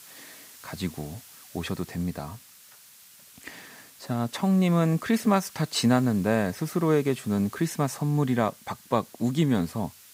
가지고 오셔도 됩니다. 자, 청님은 크리스마스 다 지났는데 스스로에게 주는 크리스마스 선물이라 박박 우기면서